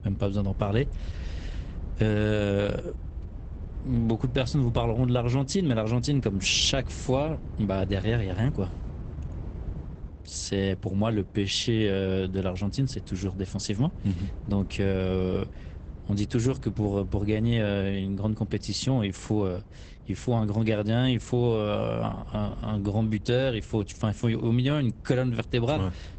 même pas besoin d'en parler. Euh, beaucoup de personnes vous parleront de l'Argentine, mais l'Argentine, comme chaque fois, bah derrière, il n'y a rien quoi. C'est pour moi le péché euh, de l'Argentine, c'est toujours défensivement. Mm-hmm. Donc, euh, on dit toujours que pour, pour gagner euh, une grande compétition, il faut, euh, il faut un grand gardien, il faut euh, un, un grand buteur, il faut, tu, il faut au minimum une colonne vertébrale.